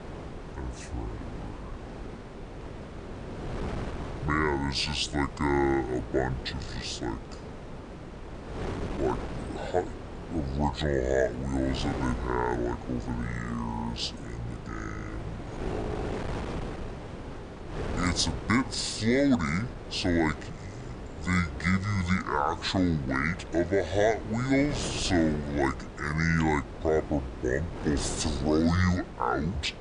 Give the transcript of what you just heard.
That's right. You're right. Yeah, there's just like a, a bunch of just like like ho- original Hot Wheels that they've had like over the years in the game. Uh, it's a bit floaty, so like y- they give you the actual weight of a Hot Wheels, so like any like proper bump will throw you out